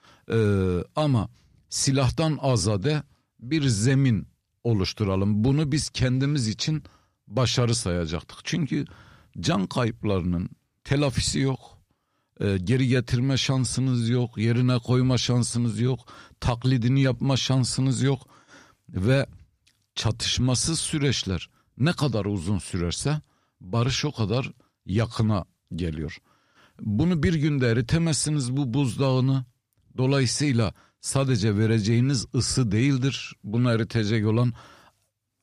ama silahtan azade bir zemin oluşturalım. Bunu biz kendimiz için başarı sayacaktık. Çünkü can kayıplarının telafisi yok, e, geri getirme şansınız yok, yerine koyma şansınız yok, taklidini yapma şansınız yok. Ve çatışmasız süreçler ne kadar uzun sürerse barış o kadar yakına ...geliyor. Bunu bir günde... ...eritemezsiniz bu buzdağını... ...dolayısıyla sadece... ...vereceğiniz ısı değildir... ...bunu eritecek olan...